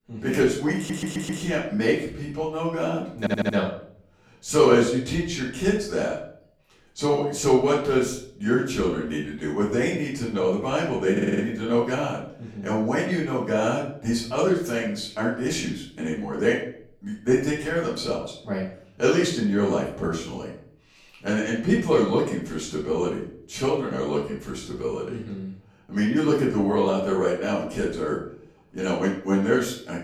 Mm-hmm. because we can't make people know god no so as you teach your kids that so so what does your children need to do what well, they need to know the bible they need to know god mm-hmm. and when you know god these other things aren't issues anymore they they take care of themselves right at least in your life personally and and people are looking for stability children are looking for stability mm-hmm. i mean you look at the world out there right now and kids are you know, when when there's